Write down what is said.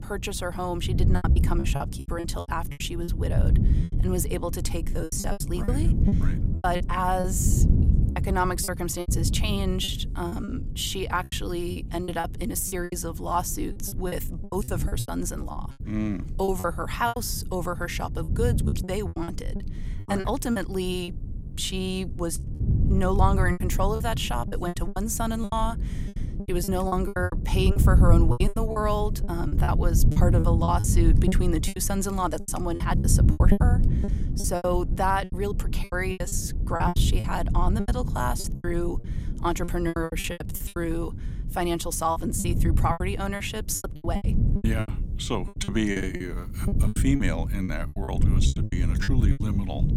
purchase her home she did not become a shopkeeper until after she was widowed and was able to take those steps legally right, right. but as economic circumstances changed um, she actually ended up in a series of lawsuits with both of her sons-in-law mm. over her house over her shop of goods which they wanted right. and ultimately she was no longer in control of that shop it went to one son-in-law she was no longer paying for her own way in the world um, that was part of a lawsuit between the two sons-in-law that someone had to support her so that real precarious grasp she had on the middle class through entrepreneurship through financial solvency through property ownership slipped away. Yeah. So to be a, a female in that world was to be in a truly liminal